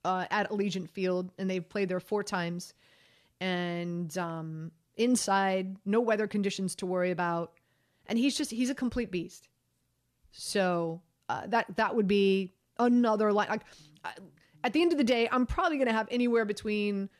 uh, at Allegiant Field, and they've played there four times. And um, inside, no weather conditions to worry about, and he's just he's a complete beast. So uh, that that would be another like. At the end of the day, I'm probably gonna have anywhere between